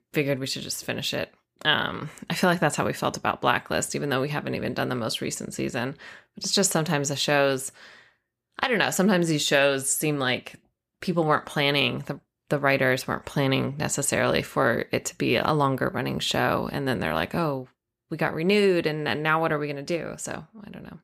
figured we should just finish it. Um, I feel like that's how we felt about Blacklist, even though we haven't even done the most recent season. It's just sometimes the shows, I don't know, sometimes these shows seem like people weren't planning, the, the writers weren't planning necessarily for it to be a longer running show. And then they're like, oh, we got renewed, and, and now what are we gonna do? So I don't know.